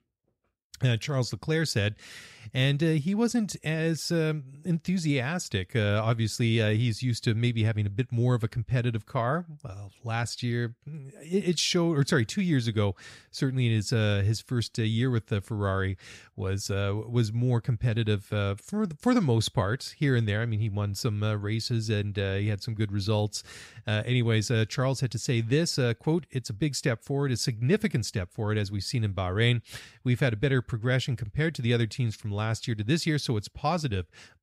Uh, Charles Leclerc said, and uh, he wasn't as um, enthusiastic. Uh, obviously, uh, he's used to maybe having a bit more of a competitive car. Well, last year it, it showed, or sorry, two years ago. Certainly, in his, uh, his first uh, year with the Ferrari. Was uh, was more competitive uh, for the, for the most part. Here and there, I mean, he won some uh, races and uh, he had some good results. Uh, anyways, uh, Charles had to say this: uh, "quote It's a big step forward, a significant step forward, as we've seen in Bahrain. We've had a better." progression compared to the other teams from last year to this year so it's positive